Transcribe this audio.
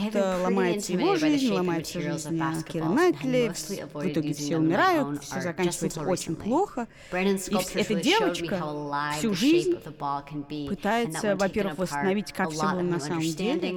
ломается его жизнь, ломается жизнь Киры Найтли, в итоге все умирают, все заканчивается очень плохо. И эта девочка всю жизнь пытается, во-первых, восстановить, как все было на самом деле,